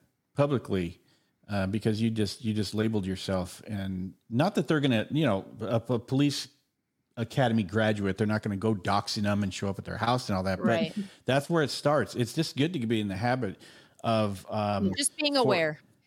publicly, uh, because you just, you just labeled yourself and not that they're going to, you know, a, a police Academy graduate, they're not going to go doxing them and show up at their house and all that. But right. that's where it starts. It's just good to be in the habit of um, just being aware.